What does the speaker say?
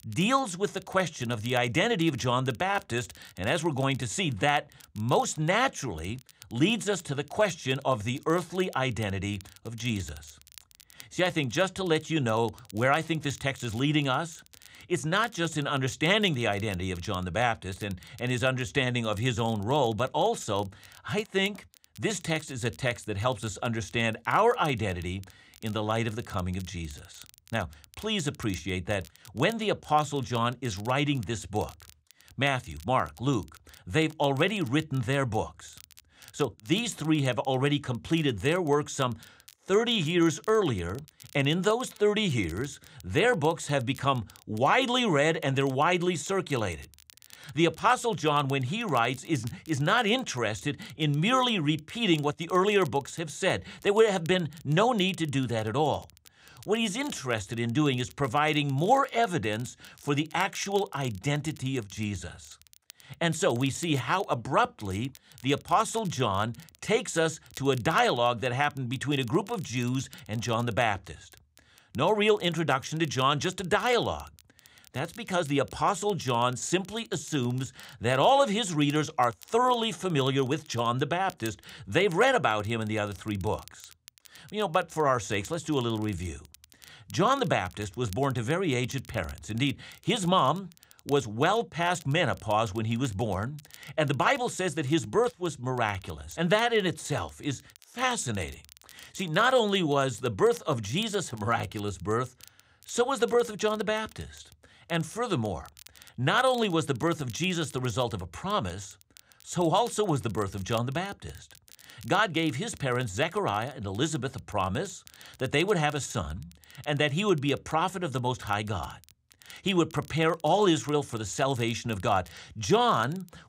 deals with the question of the identity of John the Baptist. And as we're going to see, that most naturally leads us to the question of the earthly identity of Jesus. See, I think just to let you know where I think this text is leading us. It's not just in understanding the identity of John the Baptist and, and his understanding of his own role, but also, I think this text is a text that helps us understand our identity in the light of the coming of Jesus. Now, please appreciate that when the Apostle John is writing this book, Matthew, Mark, Luke, they've already written their books. So these three have already completed their work some 30 years earlier. And in those 30 years, their books have become widely read and they're widely circulated. The Apostle John, when he writes, is, is not interested in merely repeating what the earlier books have said. There would have been no need to do that at all. What he's interested in doing is providing more evidence for the actual identity of Jesus. And so we see how abruptly the apostle John takes us to a dialogue that happened between a group of Jews and John the Baptist. No real introduction to John, just a dialogue. That's because the apostle John simply assumes that all of his readers are thoroughly familiar with John the Baptist. They've read about him in the other three books. You know, but for our sakes, let's do a little review. John the Baptist was born to very aged parents. Indeed, his mom was well past menopause when he was born, and the Bible says that his birth was miraculous, and that in itself is fascinating. See, not only was the birth of Jesus a miraculous birth, so was the birth of John the Baptist. And furthermore, not only was the birth of Jesus the result of a promise, so also was the birth of John the Baptist. God gave his parents, Zechariah and Elizabeth, a promise that they would have a son and that he would be a prophet of the Most High God. He would prepare all Israel for the salvation of God. John